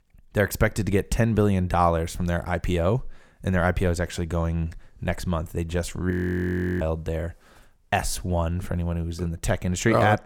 they're expected to get ten billion dollars from their IPO and their IPO is actually going next month. They just recently filed their S one for anyone who's in the tech industry oh, at,